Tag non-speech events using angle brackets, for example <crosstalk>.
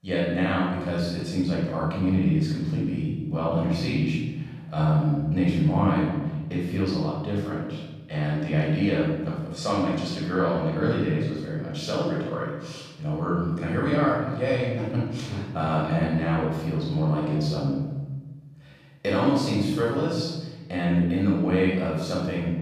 yet now, because it seems like our community is completely well under siege um, nationwide, it feels a lot different, and the idea of a song like "Just a Girl" in the early days was very much celebratory. you know we're you know here we are, yay <laughs> uh, and now it feels more like it's um, it almost seems frivolous and in the way of something